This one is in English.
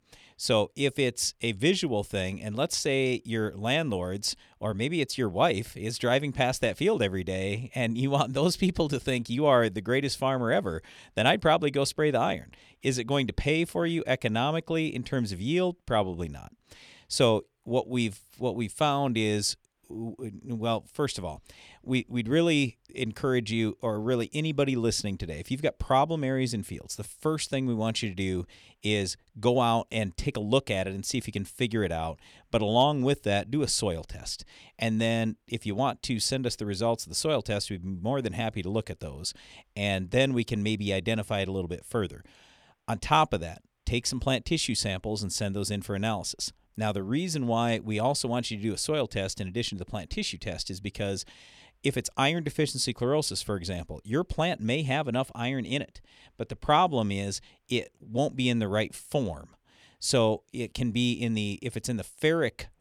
so if it's a visual thing and let's say your landlord's or maybe it's your wife is driving past that field every day and you want those people to think you are the greatest farmer ever then i'd probably go spray the iron is it going to pay for you economically in terms of yield probably not so what we've what we found is well, first of all, we, we'd really encourage you, or really anybody listening today, if you've got problem areas in fields, the first thing we want you to do is go out and take a look at it and see if you can figure it out. but along with that, do a soil test. and then, if you want to send us the results of the soil test, we'd be more than happy to look at those. and then we can maybe identify it a little bit further. on top of that, take some plant tissue samples and send those in for analysis. Now, the reason why we also want you to do a soil test in addition to the plant tissue test is because if it's iron deficiency chlorosis, for example, your plant may have enough iron in it, but the problem is it won't be in the right form so it can be in the if it's in the ferric